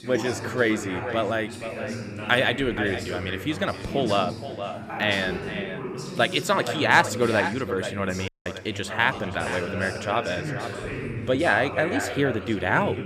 which yeah. is crazy but like I, I do agree with you. I mean, if he's gonna pull up and like it's not like he asked to go to that universe, you know what I mean? Like it just happened that way with America Chavez. Mm-hmm. But yeah, I, at least hear the dude out.